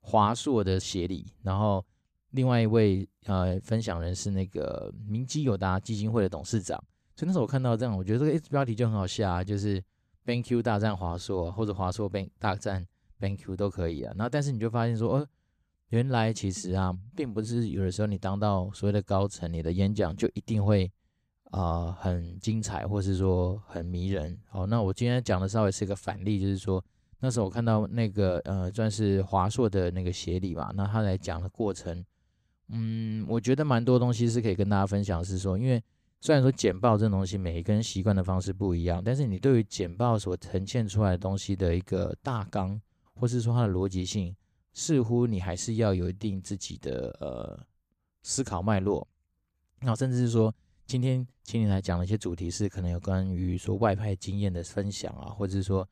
华硕的协理，然后。另外一位呃，分享人是那个明基友达基金会的董事长，所以那时候我看到这样，我觉得这个标题就很好下，就是 BankQ 大战华硕，或者华硕 Bank 大战 BankQ 都可以啊。那但是你就发现说，呃、哦，原来其实啊，并不是有的时候你当到所谓的高层，你的演讲就一定会啊、呃、很精彩，或是说很迷人。好，那我今天讲的稍微是一个反例，就是说那时候我看到那个呃，算是华硕的那个协理吧，那他来讲的过程。嗯，我觉得蛮多东西是可以跟大家分享，是说，因为虽然说简报这种东西，每一个人习惯的方式不一样，但是你对于简报所呈现出来的东西的一个大纲，或是说它的逻辑性，似乎你还是要有一定自己的呃思考脉络。那甚至是说，今天请你来讲的一些主题是可能有关于说外派经验的分享啊，或者是说